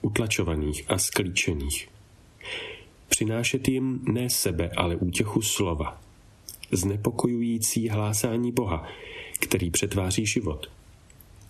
utlačovaných a sklíčených. Přinášet jim ne sebe, ale útěchu slova. Znepokojující hlásání Boha, který přetváří život.